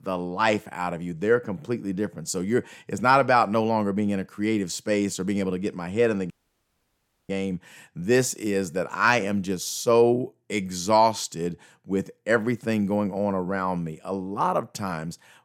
the life out of you. They're completely different. So you're it's not about no longer being in a creative space or being able to get my head in the game. This is that I am just so exhausted with everything going on around me. A lot of times